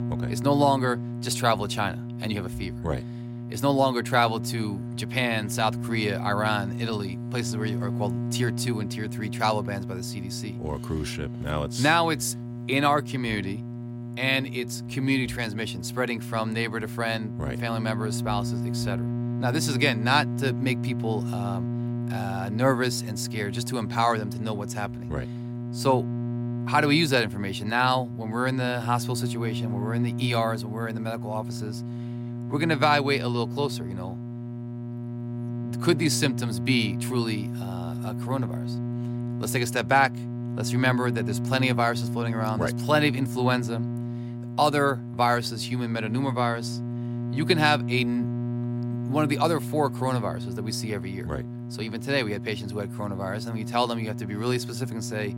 Okay. It's no longer just travel to China and you have a fever. Right. It's no longer travel to Japan, South Korea, Iran, Italy, places where you are called Tier 2 and Tier 3 travel bans by the CDC. Or a cruise ship. Now it's, now it's in our community and it's community transmission spreading from neighbor to friend, right. family members, spouses, etc., now this is again not to make people um, uh, nervous and scared just to empower them to know what's happening right so how do we use that information now when we're in the hospital situation when we're in the er's when we're in the medical offices we're going to evaluate a little closer you know could these symptoms be truly uh, a coronavirus let's take a step back let's remember that there's plenty of viruses floating around there's right. plenty of influenza other viruses human metanumer virus you can have a n- one of the other four coronaviruses that we see every year. Right. So even today, we had patients who had coronavirus, and we tell them you have to be really specific and say